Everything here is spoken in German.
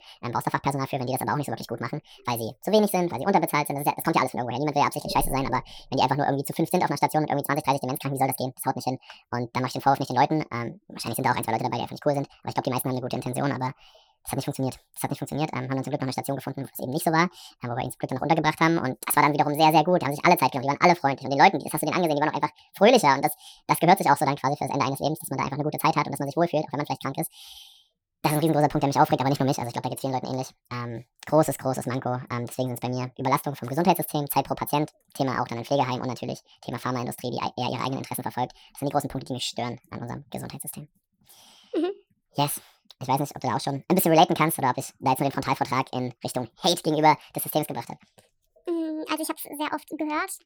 Ähm, Brauchst da Fachpersonal für, wenn die das aber auch nicht so wirklich gut machen, weil sie zu wenig sind, weil sie unterbezahlt sind. Das, ist ja, das kommt ja alles von irgendwo her. Niemand will ja absichtlich scheiße sein, aber wenn die einfach nur irgendwie zu fünf sind auf einer Station mit irgendwie 20, 30 Demenzkranken, wie soll das gehen? Das haut nicht hin. Und dann mache ich den Vorwurf nicht den Leuten. Ähm, wahrscheinlich sind da auch ein, zwei Leute dabei, die einfach nicht cool sind. Aber ich glaube, die meisten haben eine gute Intention, aber das hat nicht funktioniert. Das hat nicht funktioniert, ähm, haben dann zum Glück noch eine Station gefunden, wo das eben nicht so war, ähm, wo wir ihn zum Glück dann noch untergebracht haben. Und das war dann wiederum sehr, sehr gut. die haben sich alle Zeit genommen, die waren alle freundlich. Und den Leuten, die, das hast du den angesehen, die waren noch einfach fröhlicher. Und das, das gehört sich auch so dann quasi für das Ende eines Lebens, dass man da einfach eine gute Zeit hat und dass man sich wohlfühlt, auch wenn man vielleicht krank ist. Das ist ein riesengroßer Punkt, der mich aufregt, aber nicht nur mich. Also ich glaube, da geht es vielen Leuten ähnlich. Ähm, Großes, großes Manko. Deswegen sind es bei mir Überlastung vom Gesundheitssystem, Zeit pro Patient, Thema auch dann in Pflegeheim und natürlich Thema Pharmaindustrie, die eher ihre eigenen Interessen verfolgt. Das sind die großen Punkte, die mich stören an unserem Gesundheitssystem. Mhm. Yes. Ich weiß nicht, ob du da auch schon ein bisschen relaten kannst oder ob ich da jetzt nur den Frontalvortrag in Richtung Hate gegenüber des Systems gebracht habe. Mhm. Also, ich habe es sehr oft gehört.